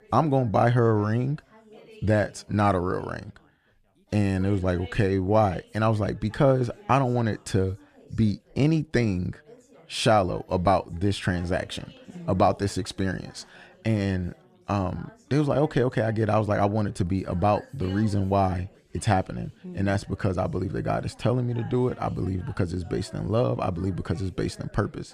I'm gonna buy her a ring that's not a real ring. And it was like, okay, why? And I was like, because I don't want it to be anything. Shallow about this transaction, mm-hmm. about this experience, and um, it was like, okay, okay, I get. It. I was like, I want it to be about the reason why it's happening, mm-hmm. and that's because I believe that God is telling me to do it. I believe because it's based in love. I believe because it's based in